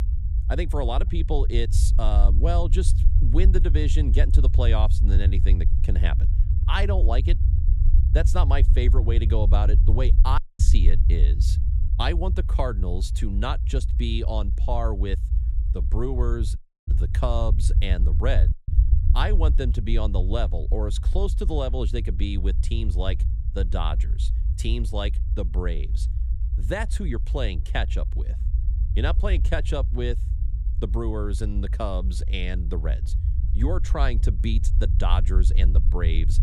I think for a lot of people, it's, uh, well, just win the division, get into the playoffs, and then anything that can happen. I don't like it. That's not my favorite way to go about it. The way see it is, I want the Cardinals to not just be on par with. The Brewers and the Cubs and the Reds, I want them to be on the level or as close to the level as they could be with teams like the Dodgers, teams like the Braves. That's who you're playing catch up with. You're not playing catch up with the Brewers and the Cubs and the Reds. You're trying to beat the Dodgers and the Braves